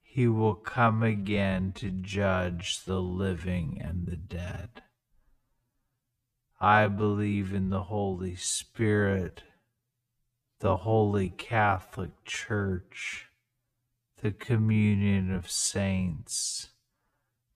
he will come again to judge the living and the dead i believe in the holy spirit the holy catholic church the communion of saints